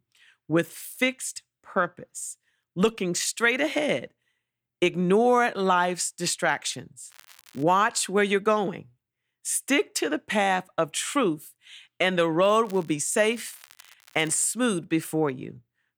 with fixed purpose, looking straight ahead. Ignore life's distractions. Watch where you're going. Stick to the path of truth, and the road will be safe and smooth before you.